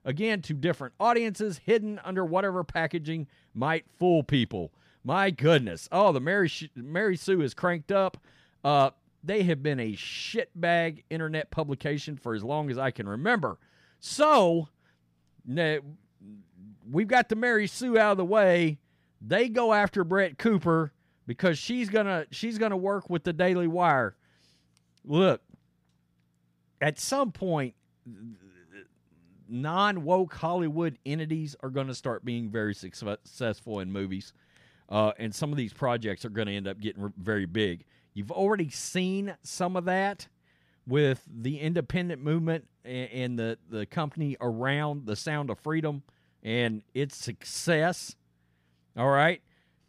again to different audiences, hidden under whatever packaging might fool people. My goodness! Oh, the Mary Sh- Mary Sue is cranked up. Uh, they have been a shitbag internet publication for as long as I can remember. So, we've got the Mary Sue out of the way. They go after Brett Cooper. Because she's gonna she's gonna work with the Daily Wire. Look, at some point, non woke Hollywood entities are gonna start being very successful in movies, uh, and some of these projects are gonna end up getting very big. You've already seen some of that with the independent movement and the, the company around the Sound of Freedom and its success. All right.